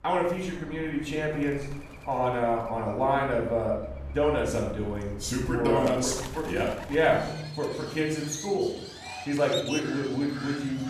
I want to feature community champions on a, on a line of." Uh, Donuts. I'm doing super for, donuts. Uh, for, for, yep. Yeah. For, for for kids in school, he's like, would w- w- would you